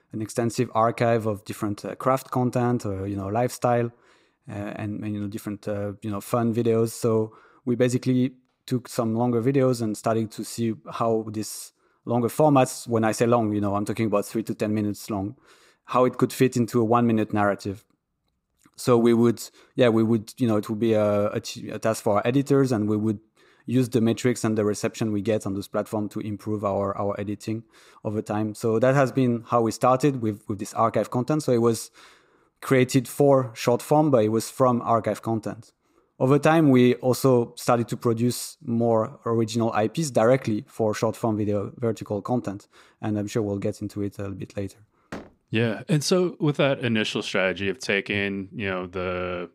extensive archive of different craft content, or, you know, lifestyle, and, and you know, different uh, you know, fun videos. So we basically took some longer videos and started to see how this longer formats. When I say long, you know, I'm talking about three to ten minutes long. How it could fit into a one minute narrative. So we would, yeah, we would, you know, it would be a, a task for our editors, and we would use the metrics and the reception we get on this platform to improve our our editing over time. So that has been how we started with with this archive content. So it was created for short form, but it was from archive content. Over time we also started to produce more original IPs directly for short form video vertical content. And I'm sure we'll get into it a little bit later. Yeah. And so with that initial strategy of taking, you know, the